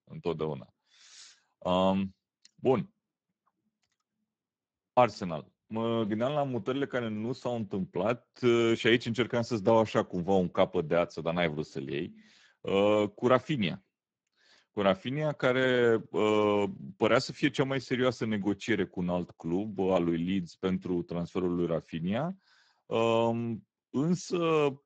întotdeauna um, Bun. Arsenal, mă gândeam la mutările care nu s-au întâmplat uh, și aici încercam să-ți dau așa cumva un capăt de ață, dar n-ai vrut să-l iei cu Rafinia. Cu Rafinia, care părea să fie cea mai serioasă negociere cu un alt club al lui Leeds pentru transferul lui Rafinia. Însă,